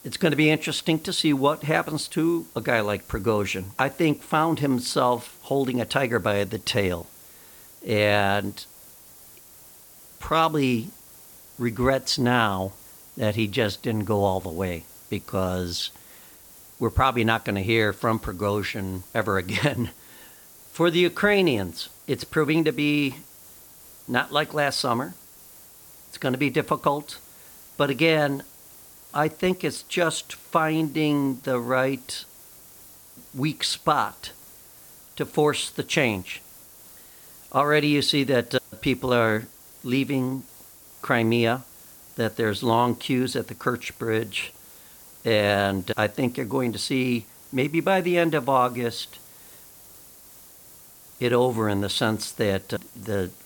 It's going to be interesting to see what happens to a guy like Prigozhin. I think found himself holding a tiger by the tail and probably regrets now that he just didn't go all the way because we're probably not going to hear from Progoshin ever again. For the Ukrainians, it's proving to be not like last summer. It's going to be difficult. But again, I think it's just finding the right weak spot to force the change. Already, you see that uh, people are leaving Crimea, that there's long queues at the Kerch Bridge. And I think you're going to see maybe by the end of August it over in the sense that the